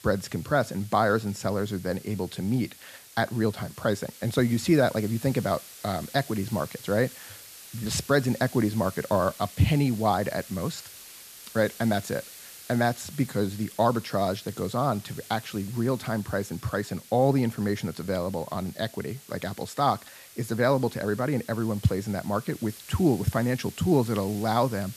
compress, and buyers and sellers are then able to meet at real-time pricing. And so you see that, like if you think about um, equities markets, right? The spreads in equities market are a penny wide at most, right? And that's it and that's because the arbitrage that goes on to actually real-time price and price and all the information that's available on an equity like apple stock is available to everybody and everyone plays in that market with tool with financial tools that allow them